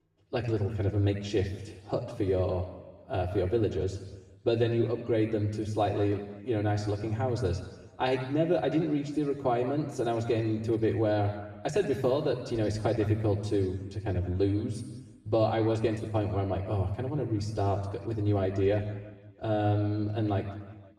like a little kind of a makeshift hut for your uh, for your villagers, but then you upgrade them to slightly you know nicer looking houses i never i didn't reach the requirements and i was getting to a bit where i said before that you know it's quite difficult to to kind of lose but i was getting to the point where i'm like oh i kind of want to restart with a new idea um, and like